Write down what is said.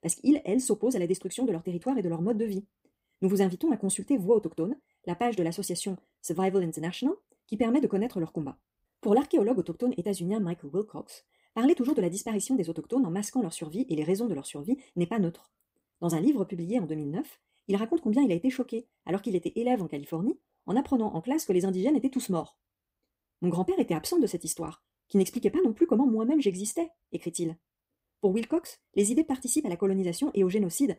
parce qu'ils, elles, s'opposent à la destruction de leur territoire et de leur mode de vie. Nous vous invitons à consulter Voix Autochtone, la page de l'association Survival International qui permet de connaître leur combat. Pour l'archéologue autochtone états-unien Michael Wilcox, parler toujours de la disparition des autochtones en masquant leur survie et les raisons de leur survie n'est pas neutre. Dans un livre publié en 2009, il raconte combien il a été choqué alors qu'il était élève en Californie, en apprenant en classe que les indigènes étaient tous morts. « Mon grand-père était absent de cette histoire, qui n'expliquait pas non plus comment moi-même j'existais », écrit-il. Pour Wilcox, les idées participent à la colonisation et au génocide